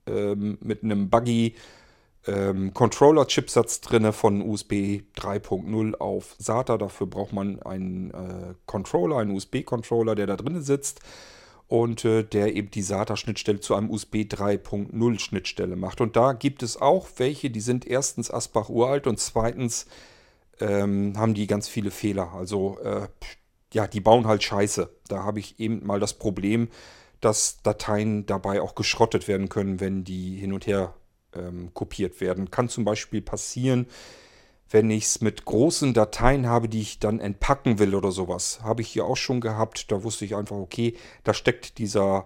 mit einem Buggy-Controller-Chipsatz ähm, drin von USB 3.0 auf SATA. Dafür braucht man einen äh, Controller, einen USB-Controller, der da drin sitzt. Und äh, der eben die SATA-Schnittstelle zu einem USB 3.0-Schnittstelle macht. Und da gibt es auch welche, die sind erstens Asbach uralt und zweitens ähm, haben die ganz viele Fehler. Also äh, ja, die bauen halt Scheiße. Da habe ich eben mal das Problem, dass Dateien dabei auch geschrottet werden können, wenn die hin und her ähm, kopiert werden. Kann zum Beispiel passieren. Wenn ich es mit großen Dateien habe, die ich dann entpacken will oder sowas, habe ich hier auch schon gehabt. Da wusste ich einfach, okay, da steckt dieser